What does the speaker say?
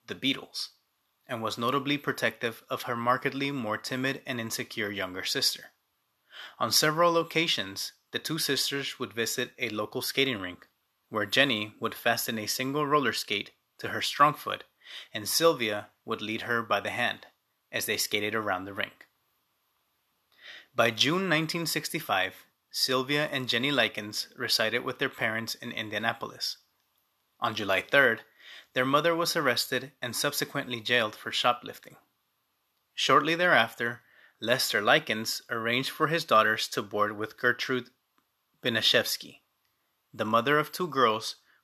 the Beatles, and was notably protective of her markedly more timid and insecure younger sister. On several occasions. The two sisters would visit a local skating rink where Jenny would fasten a single roller skate to her strong foot and Sylvia would lead her by the hand as they skated around the rink. By June 1965, Sylvia and Jenny Likens resided with their parents in Indianapolis. On July 3rd, their mother was arrested and subsequently jailed for shoplifting. Shortly thereafter, Lester Likens arranged for his daughters to board with Gertrude. Benashevsky, the mother of two girls